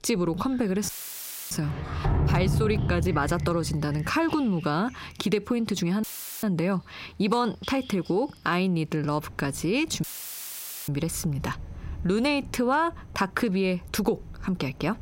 6집으로 컴백을 했어요. 발소리까지 맞아떨어진다는 칼군무가 기대 포인트 중에 하나인데요. 이번 타이틀곡 I Need Love까지 준비를 했습니다. 루네이트와 다크비의 두곡 함께 할게요.